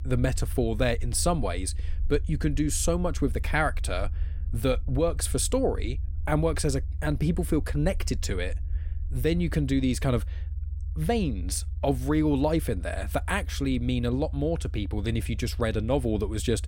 the metaphor there in some ways. But you can do so much with the character that works for story and works as a, and people feel connected to it. Then you can do these kind of, Veins of real life in there that actually mean a lot more to people than if you just read a novel that was just